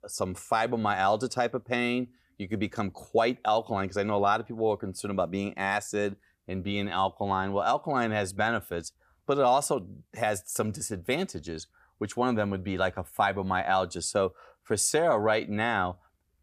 some fibromyalgia type of pain. You could become quite alkaline, because I know a lot of people are concerned about being acid and being alkaline. Well, alkaline has benefits but it also has some disadvantages which one of them would be like a fibromyalgia so for sarah right now